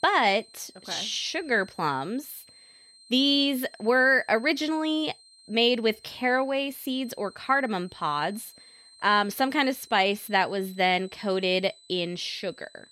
but, okay. sugar plums these were originally made with caraway seeds or cardamom pods, um, some kind of spice that was then coated in sugar.